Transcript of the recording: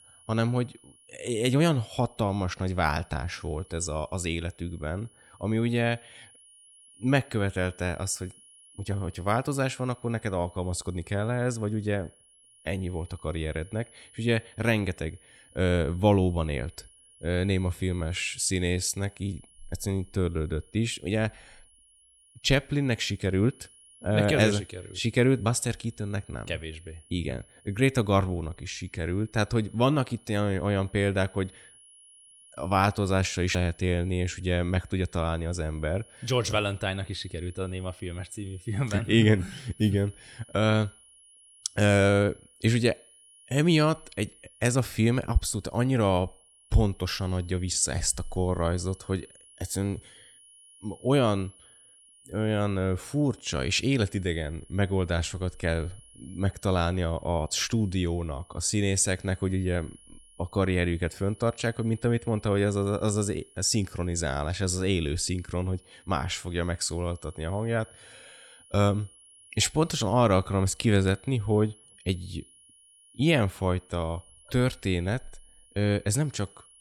hanem hogy... Egy olyan hatalmas nagy váltás volt ez a, az életükben, ami ugye megkövetelte azt, hogy ha változás van, akkor neked alkalmazkodni kell ehhez, vagy ugye ennyi volt a karrierednek. És ugye rengeteg ö, valóban élt némafilmes színésznek, így egyszerűen törlődött is. Ugye Chaplinnek sikerült, ez sikerült. sikerült Buster Keatonnek nem. Kevésbé. Igen. Greta Garvónak is sikerült. Tehát, hogy vannak itt ilyen, olyan példák, hogy a változásra is lehet élni, és ugye meg tudja találni az ember. George valentine is sikerült a Néma Filmes című filmben. Igen, igen. E, e, és ugye emiatt ez a film abszolút annyira pontosan adja vissza ezt a korrajzot, hogy egyszerűen olyan olyan furcsa és életidegen megoldásokat kell megtalálni a, a stúdiónak, a színészeknek, hogy ugye a karrierjüket föntartsák, mint amit mondta, hogy ez a, az az szinkronizálás, ez az élő szinkron, hogy más fogja megszólaltatni a hangját. És pontosan arra akarom ezt kivezetni, hogy egy ilyenfajta történet, ez nem csak